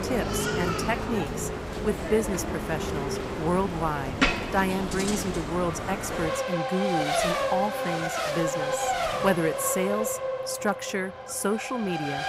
tips, and techniques with business professionals worldwide. Diane brings you the world's experts and gurus in all things business. Whether it's sales, structure, social media,